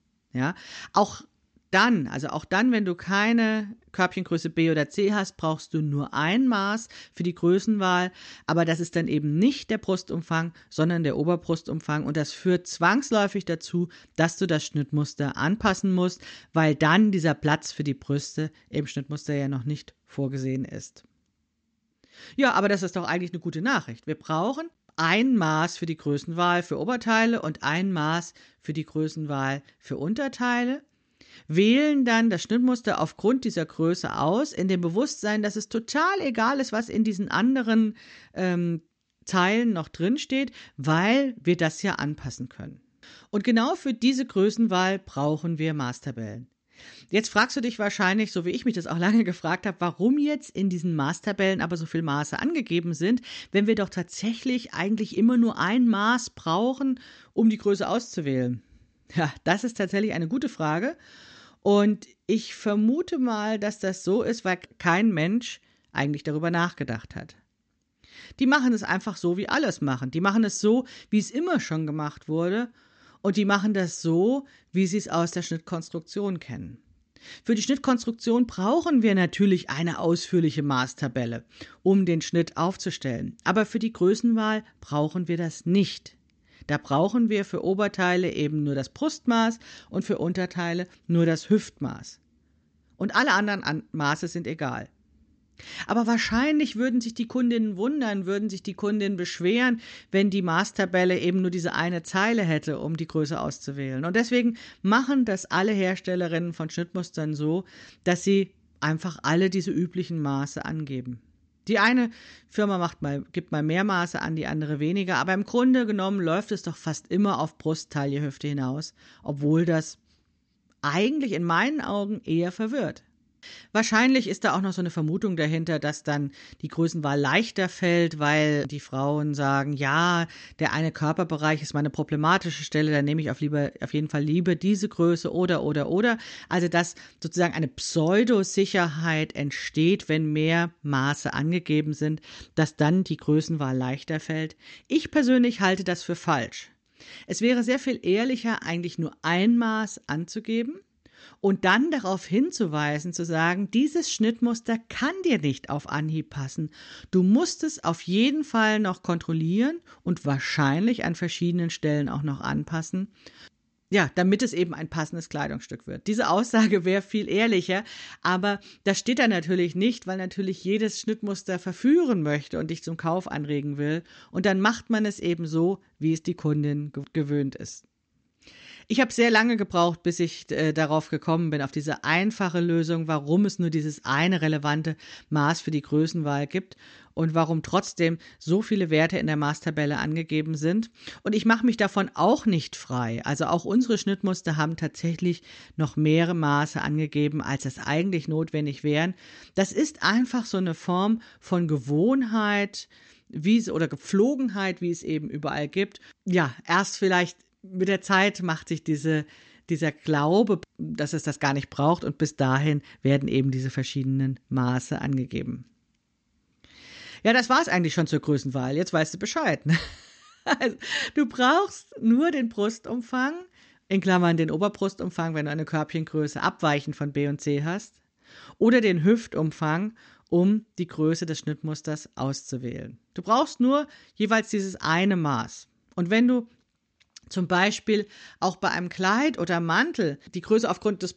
Ja? Auch dann, also auch dann, wenn du keine Körbchengröße B oder C hast, brauchst du nur ein Maß für die Größenwahl. Aber das ist dann eben nicht der Brustumfang, sondern der Oberbrustumfang. Und das führt zwangsläufig dazu, dass du das Schnittmuster anpassen musst, weil dann dieser Platz für die Brüste im Schnittmuster ja noch nicht vorgesehen ist. Ja, aber das ist doch eigentlich eine gute Nachricht. Wir brauchen ein Maß für die Größenwahl für Oberteile und ein Maß für die Größenwahl für Unterteile wählen dann das Schnittmuster aufgrund dieser Größe aus in dem Bewusstsein, dass es total egal ist, was in diesen anderen Zeilen ähm, noch drin steht, weil wir das ja anpassen können. Und genau für diese Größenwahl brauchen wir Maßtabellen. Jetzt fragst du dich wahrscheinlich, so wie ich mich das auch lange gefragt habe, warum jetzt in diesen Maßtabellen aber so viel Maße angegeben sind, wenn wir doch tatsächlich eigentlich immer nur ein Maß brauchen, um die Größe auszuwählen. Ja, das ist tatsächlich eine gute Frage, und ich vermute mal, dass das so ist, weil kein Mensch eigentlich darüber nachgedacht hat. Die machen es einfach so, wie alles machen. Die machen es so, wie es immer schon gemacht wurde, und die machen das so, wie sie es aus der Schnittkonstruktion kennen. Für die Schnittkonstruktion brauchen wir natürlich eine ausführliche Maßtabelle, um den Schnitt aufzustellen. Aber für die Größenwahl brauchen wir das nicht. Da brauchen wir für Oberteile eben nur das Brustmaß und für Unterteile nur das Hüftmaß. Und alle anderen An- Maße sind egal. Aber wahrscheinlich würden sich die Kundinnen wundern, würden sich die Kundinnen beschweren, wenn die Maßtabelle eben nur diese eine Zeile hätte, um die Größe auszuwählen. Und deswegen machen das alle Herstellerinnen von Schnittmustern so, dass sie einfach alle diese üblichen Maße angeben die eine firma macht mal, gibt mal mehr maße an die andere weniger aber im grunde genommen läuft es doch fast immer auf brust taille hüfte hinaus obwohl das eigentlich in meinen augen eher verwirrt Wahrscheinlich ist da auch noch so eine Vermutung dahinter, dass dann die Größenwahl leichter fällt, weil die Frauen sagen, ja, der eine Körperbereich ist meine problematische Stelle, dann nehme ich auf, lieber, auf jeden Fall lieber diese Größe oder oder oder. Also dass sozusagen eine Pseudosicherheit entsteht, wenn mehr Maße angegeben sind, dass dann die Größenwahl leichter fällt. Ich persönlich halte das für falsch. Es wäre sehr viel ehrlicher, eigentlich nur ein Maß anzugeben. Und dann darauf hinzuweisen, zu sagen, dieses Schnittmuster kann dir nicht auf Anhieb passen. Du musst es auf jeden Fall noch kontrollieren und wahrscheinlich an verschiedenen Stellen auch noch anpassen. Ja, damit es eben ein passendes Kleidungsstück wird. Diese Aussage wäre viel ehrlicher, aber das steht da natürlich nicht, weil natürlich jedes Schnittmuster verführen möchte und dich zum Kauf anregen will. Und dann macht man es eben so, wie es die Kundin gew- gewöhnt ist. Ich habe sehr lange gebraucht, bis ich darauf gekommen bin, auf diese einfache Lösung, warum es nur dieses eine relevante Maß für die Größenwahl gibt und warum trotzdem so viele Werte in der Maßtabelle angegeben sind. Und ich mache mich davon auch nicht frei. Also auch unsere Schnittmuster haben tatsächlich noch mehrere Maße angegeben, als das eigentlich notwendig wären. Das ist einfach so eine Form von Gewohnheit wie es, oder Gepflogenheit, wie es eben überall gibt. Ja, erst vielleicht. Mit der Zeit macht sich diese, dieser Glaube, dass es das gar nicht braucht, und bis dahin werden eben diese verschiedenen Maße angegeben. Ja, das war es eigentlich schon zur Größenwahl. Jetzt weißt du Bescheid. Ne? Du brauchst nur den Brustumfang, in Klammern den Oberbrustumfang, wenn du eine Körbchengröße abweichen von B und C hast. Oder den Hüftumfang, um die Größe des Schnittmusters auszuwählen. Du brauchst nur jeweils dieses eine Maß. Und wenn du. Zum Beispiel auch bei einem Kleid oder Mantel die Größe aufgrund des